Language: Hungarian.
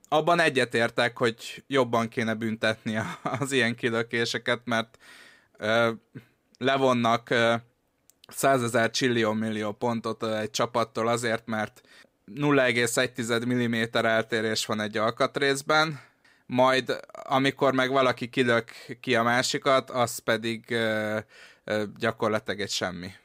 abban egyetértek, hogy jobban kéne büntetni az ilyen kilökéseket, mert Uh, levonnak százezer csillió millió pontot egy csapattól azért, mert 0,1 mm eltérés van egy alkatrészben, majd amikor meg valaki kilök ki a másikat, az pedig uh, uh, gyakorlatilag egy semmi.